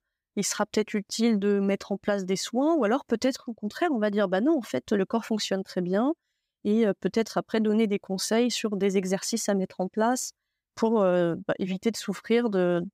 il sera peut-être utile de mettre en place des soins ou alors peut-être au contraire on va dire bah non en fait le corps fonctionne très bien et peut-être après donner des conseils sur des exercices à mettre en place pour euh, bah, éviter de souffrir de,